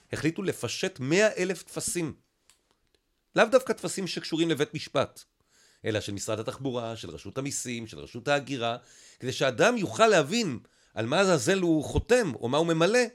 החליטו לפשט 100 אלף טפסים לאו דווקא טפסים שקשורים לבית משפט אלא של משרד התחבורה, של רשות המיסים, של רשות ההגירה, כדי שאדם יוכל להבין על מה זאזל הוא חותם או מה הוא ממלא